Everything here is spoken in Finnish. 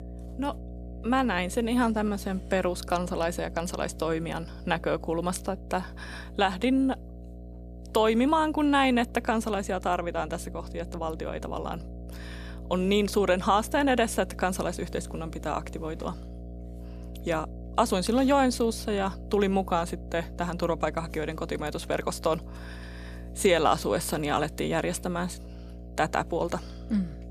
No mä näin sen ihan tämmöisen peruskansalaisen ja kansalaistoimijan näkökulmasta, että lähdin toimimaan kun näin, että kansalaisia tarvitaan tässä kohti, että valtio ei tavallaan on niin suuren haasteen edessä, että kansalaisyhteiskunnan pitää aktivoitua. Ja asuin silloin Joensuussa ja tulin mukaan sitten tähän turvapaikanhakijoiden kotimaitosverkostoon siellä asuessa niin alettiin järjestämään tätä puolta.